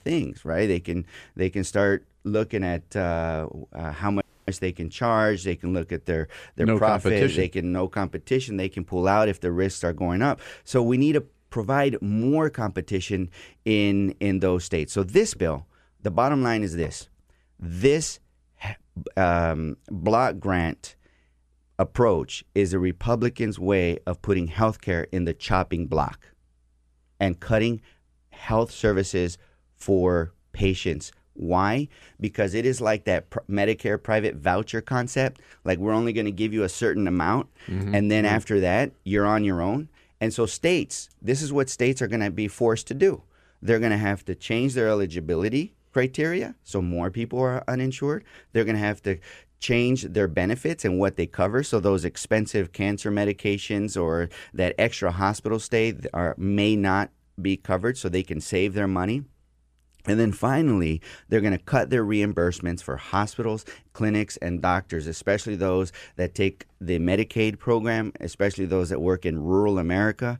things, right? They can they can start looking at uh, uh, how much they can charge. They can look at their, their no profits. They can know competition. They can pull out if the risks are going up. So we need to provide more competition in, in those states. So this bill, the bottom line is this. This um, block grant approach is a Republican's way of putting healthcare in the chopping block and cutting health services for patients' why because it is like that pr- medicare private voucher concept like we're only going to give you a certain amount mm-hmm. and then mm-hmm. after that you're on your own and so states this is what states are going to be forced to do they're going to have to change their eligibility criteria so more people are uninsured they're going to have to change their benefits and what they cover so those expensive cancer medications or that extra hospital stay are may not be covered so they can save their money and then finally, they're going to cut their reimbursements for hospitals, clinics, and doctors, especially those that take the Medicaid program, especially those that work in rural America.